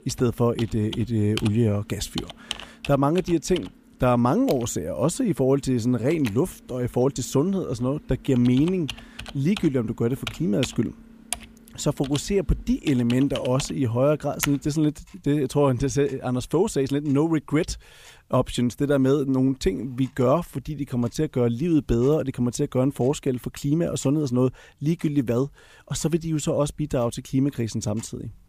i stedet for et, et, et, olie- og gasfyr. Der er mange af de her ting, der er mange årsager, også i forhold til sådan ren luft og i forhold til sundhed og sådan noget, der giver mening, ligegyldigt om du gør det for klimaets skyld så fokuserer på de elementer også i højere grad. Sådan lidt, det er sådan lidt, det, jeg tror, Anders Fogh sagde, sådan lidt, no regret options. Det der med nogle ting, vi gør, fordi de kommer til at gøre livet bedre, og det kommer til at gøre en forskel for klima og sundhed og sådan noget, ligegyldigt hvad. Og så vil de jo så også bidrage til klimakrisen samtidig.